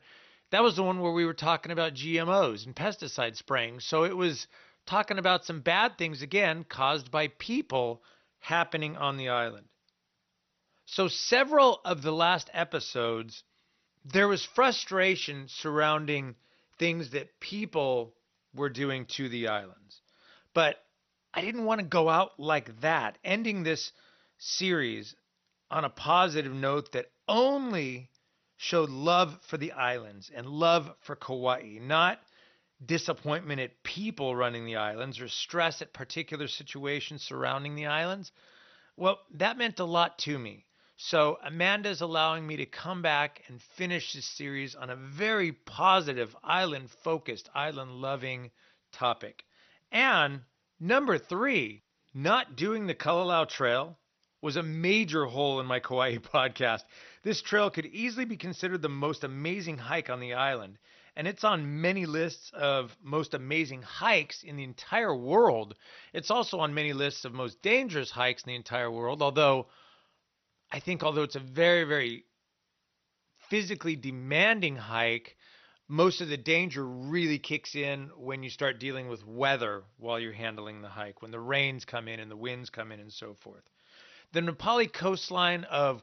That was the one where we were talking about GMOs and pesticide spraying. So it was talking about some bad things, again, caused by people happening on the island. So several of the last episodes, there was frustration surrounding things that people were doing to the islands. But I didn't want to go out like that, ending this series on a positive note that only showed love for the islands and love for Kauai not disappointment at people running the islands or stress at particular situations surrounding the islands well that meant a lot to me so Amanda's allowing me to come back and finish this series on a very positive island focused island loving topic and number 3 not doing the Kalalau trail was a major hole in my Kauai podcast. This trail could easily be considered the most amazing hike on the island. And it's on many lists of most amazing hikes in the entire world. It's also on many lists of most dangerous hikes in the entire world. Although I think, although it's a very, very physically demanding hike, most of the danger really kicks in when you start dealing with weather while you're handling the hike, when the rains come in and the winds come in and so forth. The Nepali coastline of